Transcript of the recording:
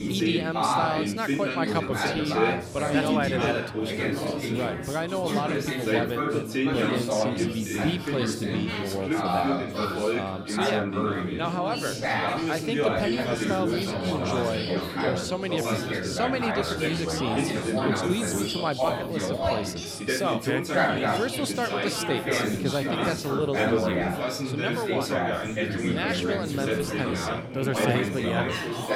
EDM style. It's not quite my cup of tea, but I That's know. That's why people, I didn't add it to my list. Right, but I know a lot of people love it, and Berlin seems to be the place to be in the world for that. Um, so yeah. Now, however, I think depending on the style of music you enjoy, there are so many so many different music scenes, which leads me to my bucket list of places. So okay first we'll start with the states because i think that's a little easier so mm-hmm. number one nashville and memphis tennessee those are cities I, but yeah